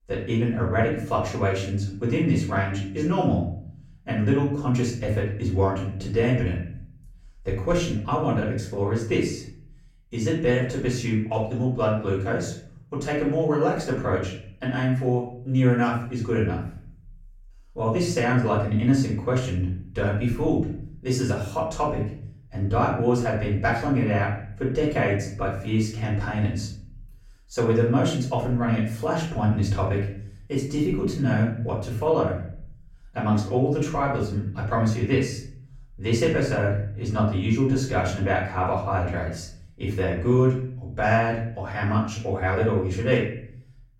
that even erratic fluctuations within this range is normal, and little conscious effort is warranted to dampen it. The question I want to explore is this Is it better to pursue optimal blood glucose? Or take a more relaxed approach and aim for near enough is good enough. While this sounds like an innocent question, don't be fooled. This is a hot topic and Diet Wars have been battling it out for decades by fierce campaigners. So with emotions often running at flashpoint in this topic, it's difficult to know what to follow. Amongst all the tribalism, I promise you this, this episode is not the usual discussion about carbohydrates. If they're good, or bad or how much or how little you should eat.